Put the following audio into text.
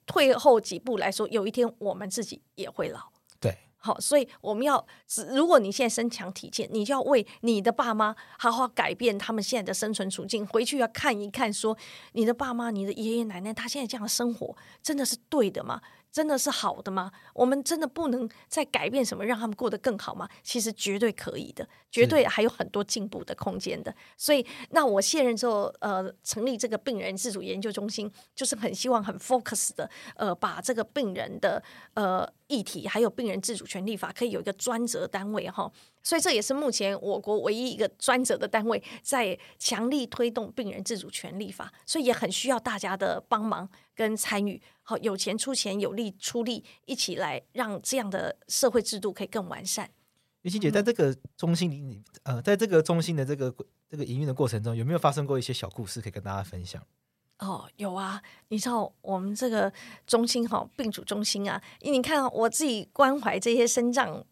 退后几步来说，有一天我们自己也会老。对，好，所以我们要，如果你现在身强体健，你就要为你的爸妈好好改变他们现在的生存处境，回去要看一看说，说你的爸妈、你的爷爷奶奶，他现在这样的生活真的是对的吗？真的是好的吗？我们真的不能再改变什么，让他们过得更好吗？其实绝对可以的，绝对还有很多进步的空间的。所以，那我卸任之后，呃，成立这个病人自主研究中心，就是很希望很 focus 的，呃，把这个病人的呃议题，还有病人自主权利法，可以有一个专责单位哈。所以这也是目前我国唯一一个专责的单位，在强力推动病人自主权利法，所以也很需要大家的帮忙。跟参与，好有钱出钱，有力出力，一起来让这样的社会制度可以更完善。玉清姐，在这个中心里、嗯，呃，在这个中心的这个这个营运的过程中，有没有发生过一些小故事可以跟大家分享？哦，有啊，你知道我们这个中心哈，病主中心啊，你看我自己关怀这些生障